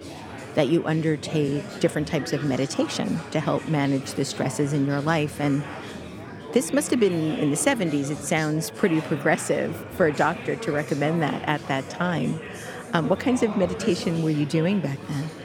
that you undertake different types of meditation to help manage the stresses in your life and This must have been in the 70s. It sounds pretty progressive for a doctor to recommend that at that time. Um, What kinds of meditation were you doing back then?